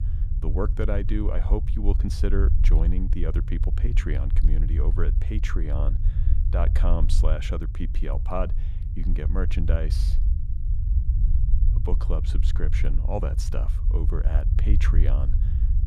the work that i do i hope you will consider joining the other people patreon community over at patreon.com slash other ppl pod you can get merchandise, a book club subscription, all that stuff over at